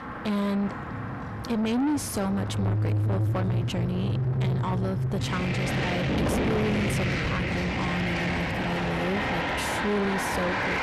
and it made me so much more grateful for my journey and all of the challenges that i've experienced and the path that i'm on and the life that i live like truly so